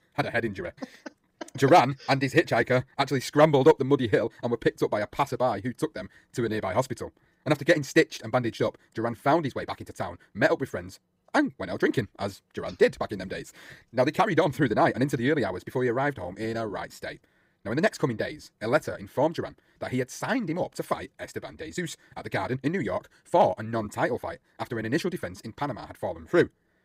had a head injury. joran and his hitchhiker actually scrambled up the muddy hill and were picked up by a passerby who took them to a nearby hospital and after getting stitched and bandaged up duran found his way back into town met up with friends and went out drinking as duran did back in them days now they carried on through the night and into the early hours before he arrived home in a right state now in the next coming days a letter informed duran that he had signed him up to fight esteban de zeus at the garden in new york for a non title fight after an initial defence in panama had fallen through